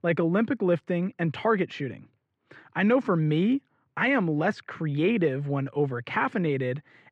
like Olympic lifting and target shooting. I know for me, i am less creative when over caffeinated